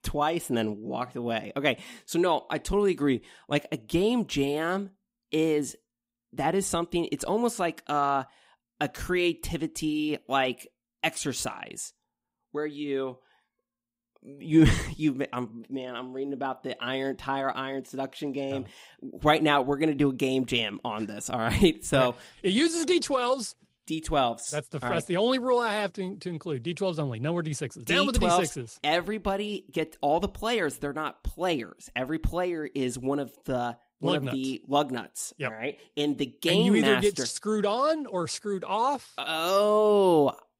twice and then walked away. Okay, so no, I totally agree. Like a game jam is that is something. It's almost like a a creativity like exercise where you. You, you, I'm, man, I'm reading about the Iron Tire Iron Seduction Game oh. right now. We're gonna do a game jam on this. All right. So it uses D12s. D12s. That's the that's right. the only rule I have to, to include. D12s only. No more D6s. Down with the D6s. Everybody get all the players. They're not players. Every player is one of the lug one of the lug nuts. Yep. All right. And the game get screwed on or screwed off. Oh.